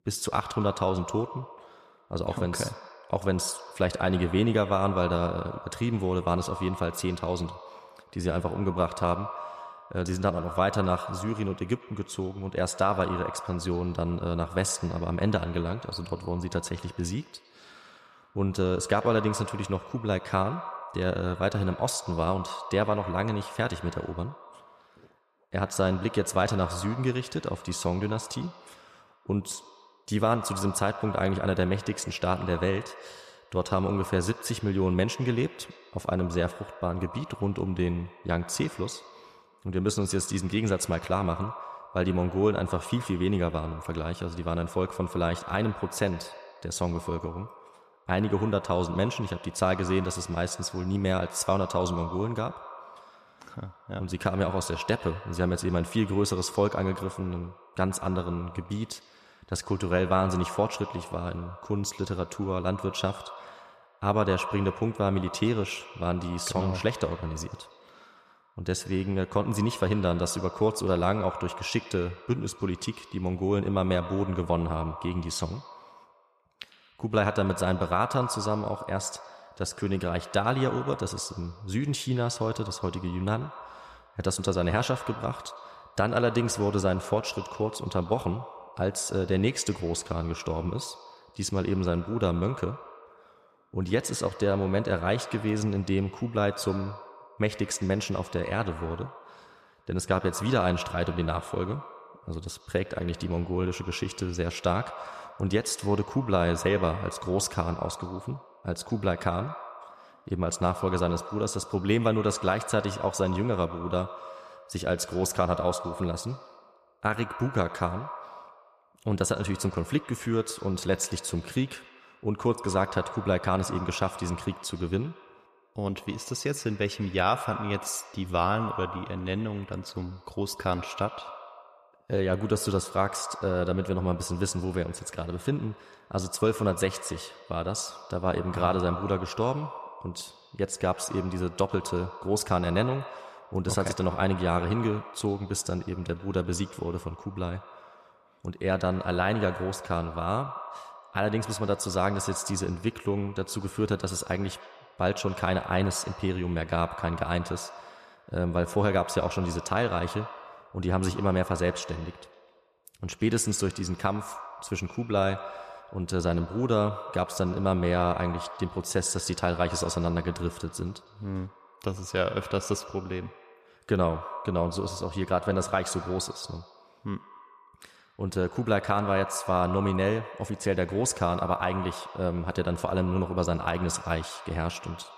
bis zu 800.000 Toten. Also auch okay. wenn auch wenn es vielleicht einige weniger waren, weil da übertrieben wurde, waren es auf jeden Fall 10.000, die sie einfach umgebracht haben. Sie sind dann auch noch weiter nach Syrien und Ägypten gezogen und erst da war ihre Expansion dann nach Westen aber am Ende angelangt, also dort wurden sie tatsächlich besiegt. Und es gab allerdings natürlich noch Kublai Khan, der weiterhin im Osten war und der war noch lange nicht fertig mit erobern. Er hat seinen Blick jetzt weiter nach Süden gerichtet auf die Song-Dynastie und die waren zu diesem Zeitpunkt eigentlich einer der mächtigsten Staaten der Welt. Dort haben ungefähr 70 Millionen Menschen gelebt, auf einem sehr fruchtbaren Gebiet rund um den Yangtze-Fluss. Und wir müssen uns jetzt diesen Gegensatz mal klar machen, weil die Mongolen einfach viel, viel weniger waren im Vergleich. Also die waren ein Volk von vielleicht einem Prozent der song Einige hunderttausend Menschen. Ich habe die Zahl gesehen, dass es meistens wohl nie mehr als 200.000 Mongolen gab. Ja. Und sie kamen ja auch aus der Steppe. Und sie haben jetzt eben ein viel größeres Volk angegriffen, in einem ganz anderen Gebiet. Das kulturell wahnsinnig fortschrittlich war in Kunst, Literatur, Landwirtschaft. Aber der springende Punkt war, militärisch waren die Song genau. schlechter organisiert. Und deswegen konnten sie nicht verhindern, dass über kurz oder lang auch durch geschickte Bündnispolitik die Mongolen immer mehr Boden gewonnen haben gegen die Song. Kublai hat dann mit seinen Beratern zusammen auch erst das Königreich Dali erobert. Das ist im Süden Chinas heute, das heutige Yunnan. Er hat das unter seine Herrschaft gebracht. Dann allerdings wurde sein Fortschritt kurz unterbrochen als der nächste Großkhan gestorben ist, diesmal eben sein Bruder Mönke und jetzt ist auch der Moment erreicht gewesen, in dem Kublai zum mächtigsten Menschen auf der Erde wurde, denn es gab jetzt wieder einen Streit um die Nachfolge. Also das prägt eigentlich die mongolische Geschichte sehr stark und jetzt wurde Kublai selber als Großkhan ausgerufen, als Kublai Khan, eben als Nachfolger seines Bruders. Das Problem war nur, dass gleichzeitig auch sein jüngerer Bruder sich als Großkhan hat ausrufen lassen, Arik Buka Khan. Und das hat natürlich zum Konflikt geführt und letztlich zum Krieg. Und kurz gesagt, hat Kublai Khan es eben geschafft, diesen Krieg zu gewinnen. Und wie ist das jetzt? In welchem Jahr fanden jetzt die Wahlen oder die Ernennung dann zum Großkhan statt? Äh, ja, gut, dass du das fragst, äh, damit wir noch mal ein bisschen wissen, wo wir uns jetzt gerade befinden. Also 1260 war das. Da war eben gerade okay. sein Bruder gestorben und jetzt gab es eben diese doppelte Großkhan-Ernennung. Und das okay. hat sich dann noch einige Jahre hingezogen, bis dann eben der Bruder besiegt wurde von Kublai und er dann alleiniger Großkhan war. Allerdings muss man dazu sagen, dass jetzt diese Entwicklung dazu geführt hat, dass es eigentlich bald schon keine eines Imperium mehr gab, kein geeintes, ähm, weil vorher gab es ja auch schon diese Teilreiche und die haben sich immer mehr verselbstständigt. Und spätestens durch diesen Kampf zwischen Kublai und äh, seinem Bruder gab es dann immer mehr eigentlich den Prozess, dass die Teilreiche auseinandergedriftet sind. Hm. Das ist ja öfters das Problem. Genau, genau. Und so ist es auch hier gerade, wenn das Reich so groß ist. Ne? Hm. Und Kublai Khan war jetzt zwar nominell offiziell der Großkhan, aber eigentlich ähm, hat er dann vor allem nur noch über sein eigenes Reich geherrscht. Und